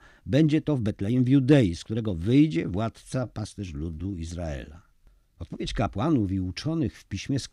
będzie to w Betlejem w Judei, z którego wyjdzie władca, pasterz ludu Izraela. Odpowiedź kapłanów i uczonych w piśmie